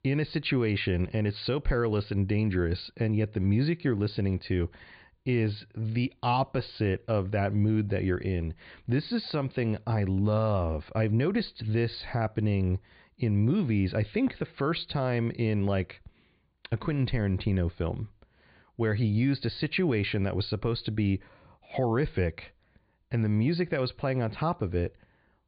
in a situation and it's so perilous and dangerous, and yet the music you're listening to is the opposite of that mood that you're in. This is something I love. I've noticed this happening. In movies, I think the first time in like a Quentin Tarantino film where he used a situation that was supposed to be horrific and the music that was playing on top of it